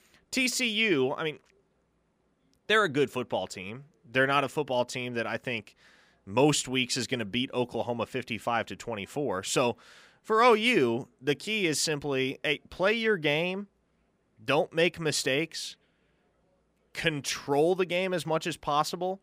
tcu, i mean, they're a good football team. they're not a football team that i think most weeks is going to beat oklahoma 55 to 24. so for ou, the key is simply, hey, play your game. don't make mistakes. control the game as much as possible.